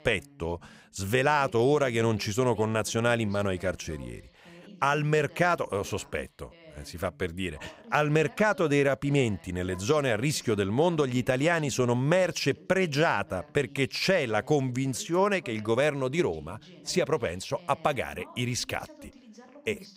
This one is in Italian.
svelato ora che non ci sono connazionali in mano ai carcerieri. Al mercato, oh, sospetto, eh, si fa per dire. Al mercato dei rapimenti nelle zone a rischio del mondo, gli italiani sono merce pregiata perché c'è la convinzione che il governo di Roma sia propenso a pagare i riscatti. E